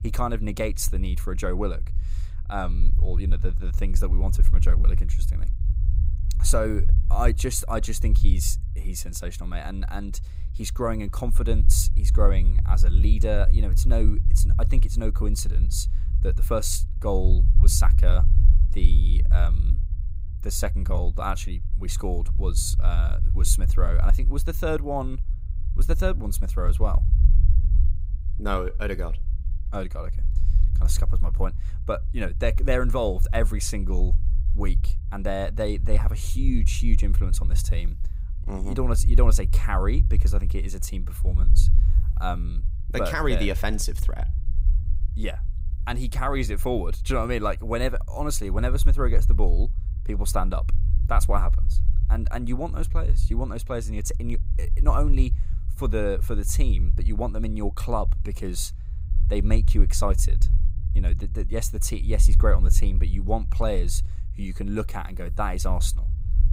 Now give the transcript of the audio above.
He kind of negates the need for a Joe Willock. Um or you know the the things that we wanted from a Joe Willock interestingly. So I just I just think he's he's sensational mate and and he's growing in confidence, he's growing as a leader. You know, it's no it's I think it's no coincidence that the first goal was Saka, the um the second goal that actually we scored was uh was Smith Rowe and I think was the third one was the third one Smith Rowe as well. No, Odegaard. Oh Odegaard, oh okay. Kind of scuppers my point, but you know they they're involved every single week and they they they have a huge huge influence on this team. Mm-hmm. You don't wanna, you don't want to say carry because I think it is a team performance. Um they but carry the offensive threat. Yeah. And he carries it forward, Do you know what I mean? Like whenever honestly, whenever Smith Rowe gets the ball, People stand up. That's what happens, and and you want those players. You want those players in your t- in your, not only for the for the team, but you want them in your club because they make you excited. You know, the, the, yes, the t- yes he's great on the team, but you want players who you can look at and go, that is Arsenal.